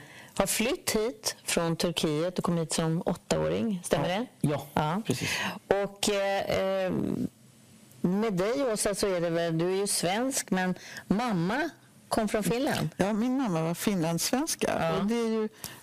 har flytt hit från Turkiet. och kom hit som åttaåring. Stämmer ja. Det? ja, ja. Precis. Och eh, Med dig, Åsa, så är det väl... Du är ju svensk, men mamma kom från Finland. Ja, min mamma var finlandssvenska. Ja. Och det, är ju,